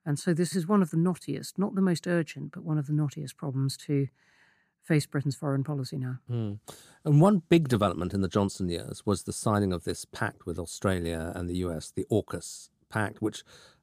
And so this is one of the naughtiest, not the most urgent, but one of the naughtiest problems to face Britain's foreign policy now. Mm. And one big development in the Johnson years was the signing of this pact with Australia and the US, the AUKUS. Pact, which